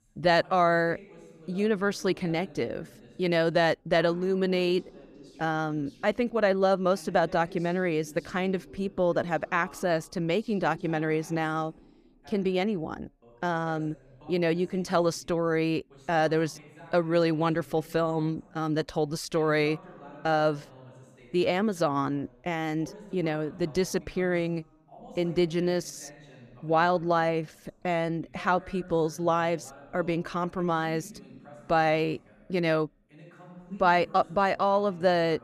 that are universally connective. You know that that illuminate. Um, I think what I love most about documentary is the kind of people that have access to making documentaries now can be anyone. Um, you know, you can tell a story. Uh, there was a really wonderful film um, that told the story of the Amazon and you know the disappearing indigenous wildlife and how people's lives are being compromised by you know. By uh, by all of the